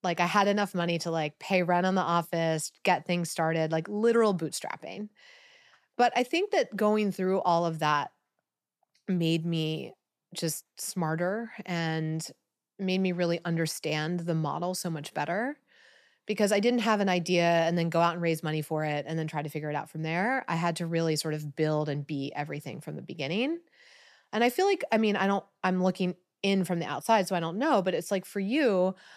like i had enough money to like pay rent on the office get things started like literal bootstrapping but i think that going through all of that made me just smarter and made me really understand the model so much better because I didn't have an idea and then go out and raise money for it and then try to figure it out from there. I had to really sort of build and be everything from the beginning. And I feel like, I mean, I don't, I'm looking in from the outside, so I don't know, but it's like for you,